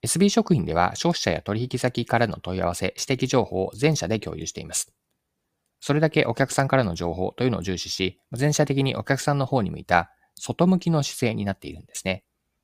ょう。SB 食品では消費者や取引先からの問い合わせ、指摘情報を全社で共有しています。それだけお客さんからの情報というのを重視し、全社的にお客さんの方に向いた外向きの姿勢になっているんですね。